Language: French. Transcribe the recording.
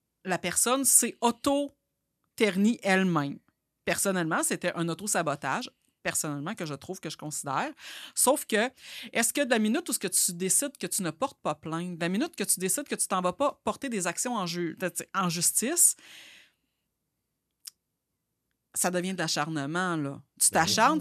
la personne s'est auto-ternie elle-même personnellement, c'était un auto-sabotage, personnellement, que je trouve, que je considère. Sauf que, est-ce que de la minute que tu décides que tu ne portes pas plainte, de la minute que tu décides que tu t'en vas pas porter des actions en, ju- en justice, ça devient de l'acharnement. Là. Tu